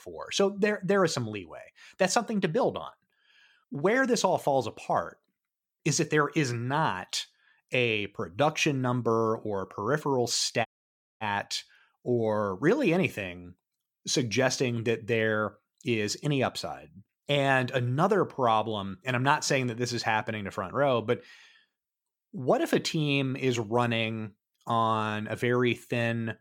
So there, there is some leeway. That's something to build on. Where this all falls apart is that there is not a production number or peripheral stat or really anything suggesting that there is any upside. And another problem, and I'm not saying that this is happening to Front Row, but what if a team is running on a very thin